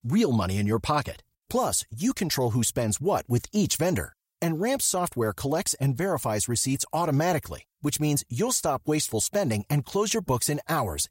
real money in your pocket plus you control who spends what with each vendor and RAMP software collects and verifies receipts automatically, which means you'll stop wasteful spending and close your books in hours